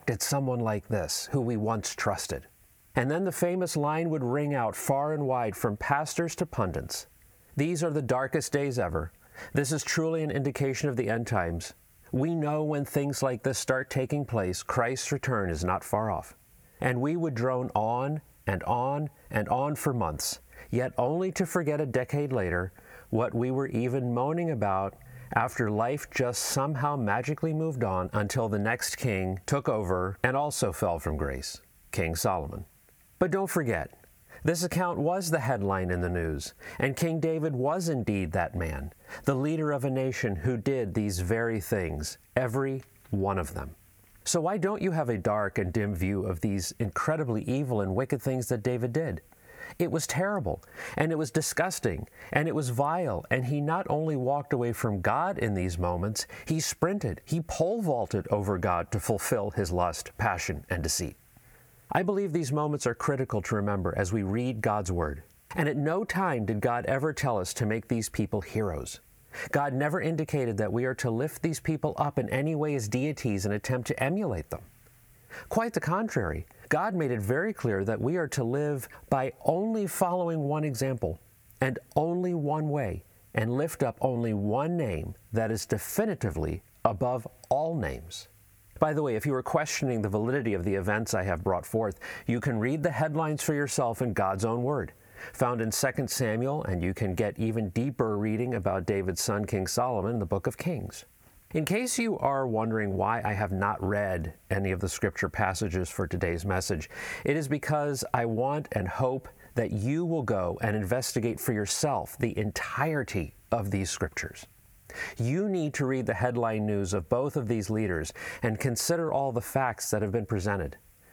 someone like this who we once trusted. And then the famous line would ring out far and wide from pastors to pundits These are the darkest days ever. This is truly an indication of the end times. We know when things like this start taking place, Christ's return is not far off. And we would drone on and on and on for months, yet only to forget a decade later what we were even moaning about after life just somehow magically moved on until the next king took over and also fell from grace, King Solomon. But don't forget, this account was the headline in the news, and King David was indeed that man, the leader of a nation who did these very things, every one of them. So why don't you have a dark and dim view of these incredibly evil and wicked things that David did? It was terrible, and it was disgusting, and it was vile, and he not only walked away from God in these moments, he sprinted, he pole vaulted over God to fulfill his lust, passion, and deceit. I believe these moments are critical to remember as we read God's Word. And at no time did God ever tell us to make these people heroes. God never indicated that we are to lift these people up in any way as deities and attempt to emulate them. Quite the contrary, God made it very clear that we are to live by only following one example and only one way and lift up only one name that is definitively above all names. By the way, if you are questioning the validity of the events I have brought forth, you can read the headlines for yourself in God's own word, found in 2 Samuel, and you can get even deeper reading about David's son, King Solomon, in the book of Kings. In case you are wondering why I have not read any of the scripture passages for today's message, it is because I want and hope that you will go and investigate for yourself the entirety of these scriptures. You need to read the headline news of both of these leaders and consider all the facts that have been presented.